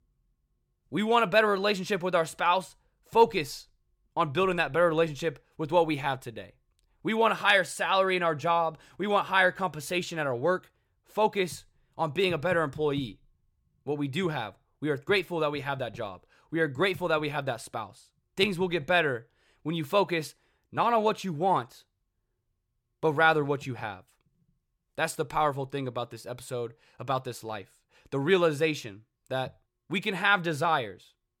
We want a better relationship with our spouse, focus on building that better relationship with what we have today. We want a higher salary in our job. We want higher compensation at our work. Focus on being a better employee. What we do have, we are grateful that we have that job. We are grateful that we have that spouse. Things will get better when you focus not on what you want, but rather what you have. That's the powerful thing about this episode, about this life. The realization that we can have desires,